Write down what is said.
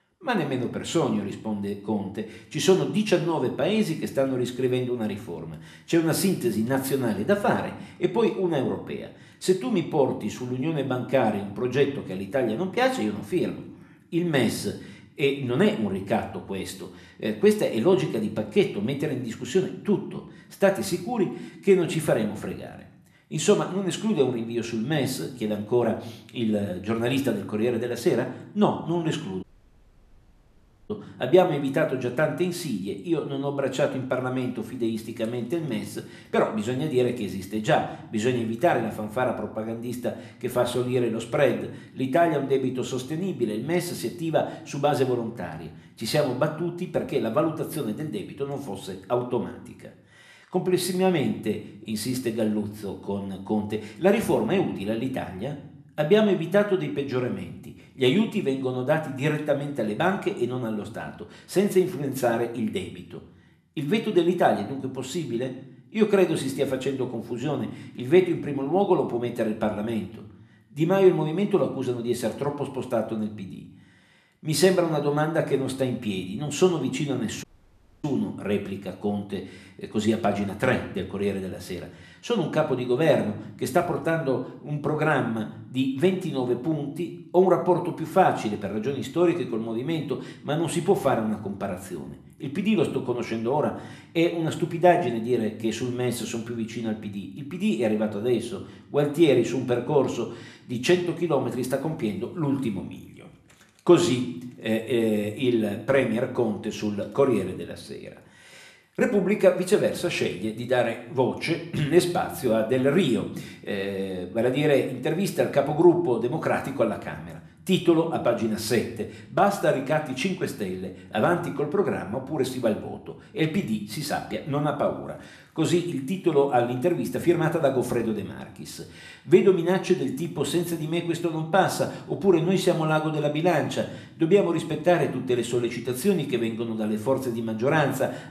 Ma nemmeno per sogno, risponde Conte. Ci sono 19 paesi che stanno riscrivendo una riforma. C'è una sintesi nazionale da fare e poi una europea. Se tu mi porti sull'unione bancaria un progetto che all'Italia non piace, io non firmo. Il MES... E non è un ricatto questo, eh, questa è logica di pacchetto, mettere in discussione tutto. State sicuri che non ci faremo fregare. Insomma, non esclude un rinvio sul MES, chiede ancora il giornalista del Corriere della Sera. No, non lo escludo. Abbiamo evitato già tante insidie. Io non ho bracciato in Parlamento fideisticamente il MES, però bisogna dire che esiste già. Bisogna evitare la fanfara propagandista che fa solire lo spread. L'Italia ha un debito sostenibile. Il MES si attiva su base volontaria. Ci siamo battuti perché la valutazione del debito non fosse automatica. Complessivamente, insiste Galluzzo con Conte, la riforma è utile all'Italia? Abbiamo evitato dei peggioramenti. Gli aiuti vengono dati direttamente alle banche e non allo Stato, senza influenzare il debito. Il veto dell'Italia è dunque possibile? Io credo si stia facendo confusione. Il veto, in primo luogo, lo può mettere il Parlamento. Di Maio e il movimento lo accusano di essere troppo spostato nel PD. Mi sembra una domanda che non sta in piedi. Non sono vicino a nessuno, replica Conte, così a pagina 3 del Corriere della Sera. Sono un capo di governo che sta portando un programma di 29 punti o un rapporto più facile, per ragioni storiche, col movimento, ma non si può fare una comparazione. Il PD lo sto conoscendo ora. È una stupidaggine dire che sul MES sono più vicino al PD. Il PD è arrivato adesso. Gualtieri, su un percorso di 100 km, sta compiendo l'ultimo miglio. Così. Eh, eh, il Premier Conte sul Corriere della Sera. Repubblica viceversa sceglie di dare voce e spazio a Del Rio, eh, vale a dire intervista al capogruppo democratico alla Camera. Titolo a pagina 7. Basta ricatti 5 Stelle, avanti col programma oppure si va al voto. E il PD, si sappia, non ha paura. Così il titolo all'intervista firmata da Goffredo De Marchis. Vedo minacce del tipo: Senza di me questo non passa, oppure noi siamo l'ago della bilancia. Dobbiamo rispettare tutte le sollecitazioni che vengono dalle forze di maggioranza,